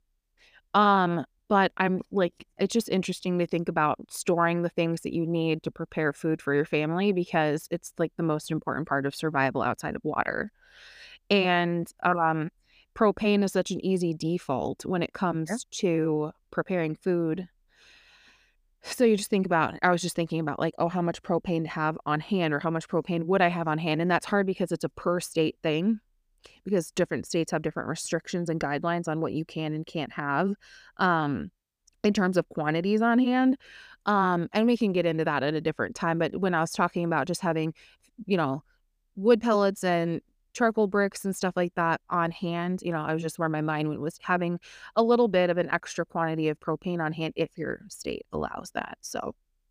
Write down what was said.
um but i'm like it's just interesting to think about storing the things that you need to prepare food for your family because it's like the most important part of survival outside of water and um propane is such an easy default when it comes yeah. to preparing food. So you just think about I was just thinking about like, oh, how much propane to have on hand or how much propane would I have on hand? And that's hard because it's a per state thing because different states have different restrictions and guidelines on what you can and can't have um in terms of quantities on hand. Um, and we can get into that at a different time. But when I was talking about just having, you know, wood pellets and charcoal bricks and stuff like that on hand, you know, I was just where my mind was having a little bit of an extra quantity of propane on hand if your state allows that. So,